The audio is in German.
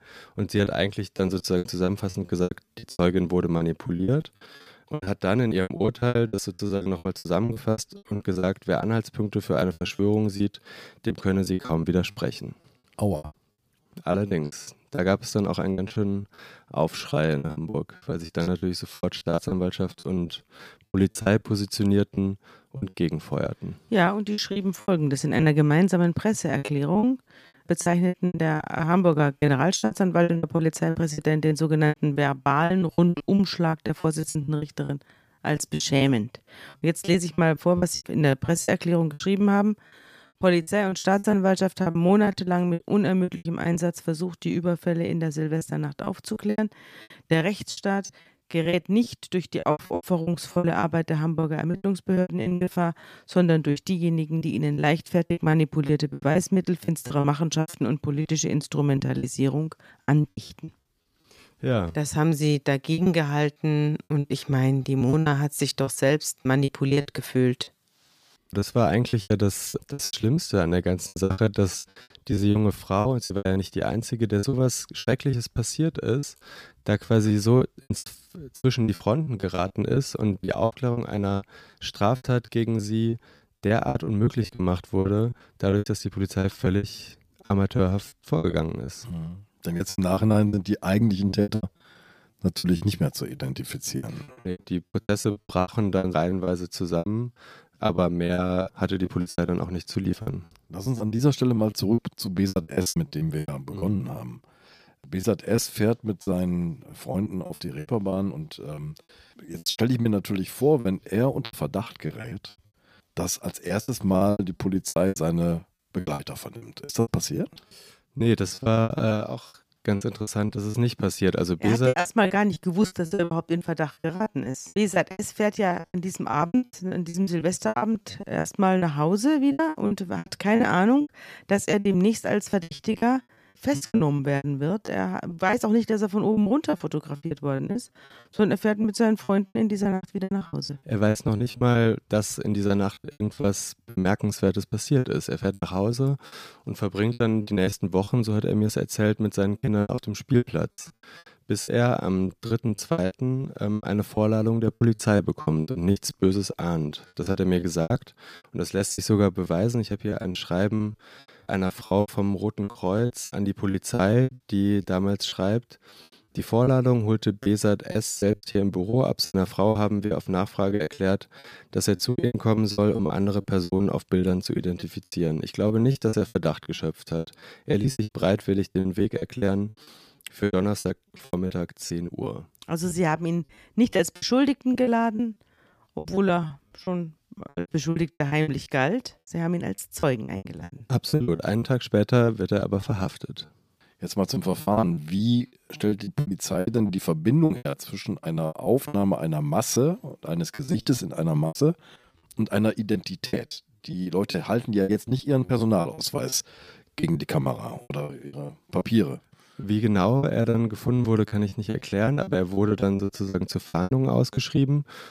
Und sie hat eigentlich dann sozusagen zusammenfassend gesagt, die Zeugin wurde manipuliert. Und hat dann in ihrem Urteil das sozusagen nochmal zusammengefasst und gesagt, wer Anhaltspunkte für eine Verschwörung sieht, dem könne sie kaum widersprechen. Aua. Allerdings, da gab es dann auch einen ganz schönen Aufschrei in Hamburg, weil sich dann natürlich sofort Staatsanwaltschaft und Polizei positionierten und gegenfeuerten. Ja, und die schrieben folgendes in einer gemeinsamen Presseerklärung. Bezeichneten der Hamburger Generalstaatsanwalt und der Polizeipräsident den sogenannten verbalen Rundumschlag der Vorsitzenden Richterin als beschämend? Und jetzt lese ich mal vor, was Sie in der Presseerklärung geschrieben haben: Polizei und Staatsanwaltschaft haben monatelang mit unermüdlichem Einsatz versucht, die Überfälle in der Silvesternacht aufzuklären. Der Rechtsstaat gerät nicht durch die aufopferungsvolle Arbeit der Hamburger Ermittlungsbehörden in Gefahr, sondern durch diejenigen, die ihnen leichtfertig manipulierte Beweismittel, finstere Machenschaften und politische Instrumentalisierung andichten. Ja. Das haben sie dagegen gehalten und ich meine, die Mona hat sich doch selbst manipuliert gefühlt. Das war eigentlich ja das, das Schlimmste an der ganzen Sache, dass diese junge Frau, und sie war ja nicht die Einzige, der sowas Schreckliches passiert ist, da quasi so zwischen die Fronten geraten ist und die Aufklärung einer Straftat gegen sie derart unmöglich gemacht wurde, dadurch, dass die Polizei völlig amateurhaft vorgegangen ist. Mhm. Denn jetzt im Nachhinein sind die eigentlichen Täter natürlich nicht mehr zu identifizieren. Nee, die Prozesse brachen dann reihenweise zusammen, aber mehr hatte die Polizei dann auch nicht zu liefern. Lass uns an dieser Stelle mal zurück zu Besat S, mit dem wir ja mhm. begonnen haben. Besat fährt mit seinen Freunden auf die Reeperbahn. Und ähm, jetzt stelle ich mir natürlich vor, wenn er unter Verdacht gerät, dass als erstes Mal die Polizei seine Begleiter vernimmt. Ist das passiert? Nee, das war äh, auch ganz interessant, dass es nicht passiert. Also BZ- er hat ja erstmal gar nicht gewusst, dass er überhaupt in Verdacht geraten ist. Besat fährt ja an diesem Abend, an diesem Silvesterabend, erstmal nach Hause wieder und hat keine Ahnung, dass er demnächst als Verdächtiger festgenommen werden wird. Er weiß auch nicht, dass er von oben runter fotografiert worden ist, sondern er fährt mit seinen Freunden in dieser Nacht wieder nach Hause. Er weiß noch nicht mal, dass in dieser Nacht irgendwas Bemerkenswertes passiert ist. Er fährt nach Hause und verbringt dann die nächsten Wochen, so hat er mir es erzählt, mit seinen Kindern auf dem Spielplatz, bis er am 3.2. eine Vorladung der Polizei bekommt und nichts Böses ahnt. Das hat er mir gesagt und das lässt sich sogar beweisen. Ich habe hier ein Schreiben einer Frau vom Roten Kreuz an die Polizei, die damals schreibt, die Vorladung holte Besat S. selbst hier im Büro. Ab seiner Frau haben wir auf Nachfrage erklärt, dass er zu Ihnen kommen soll, um andere Personen auf Bildern zu identifizieren. Ich glaube nicht, dass er Verdacht geschöpft hat. Er ließ sich breitwillig den Weg erklären für Donnerstagvormittag 10 Uhr. Also Sie haben ihn nicht als Beschuldigten geladen, obwohl er schon als Beschuldigte heimlich galt, sie haben ihn als Zeugen eingeladen. Absolut einen Tag später wird er aber verhaftet. Jetzt mal zum Verfahren: Wie stellt die Polizei denn die Verbindung her zwischen einer Aufnahme einer Masse und eines Gesichtes in einer Masse und einer Identität? Die Leute halten ja jetzt nicht ihren Personalausweis gegen die Kamera oder ihre Papiere. Wie genau er dann gefunden wurde, kann ich nicht erklären, aber er wurde dann sozusagen zur Fahndung ausgeschrieben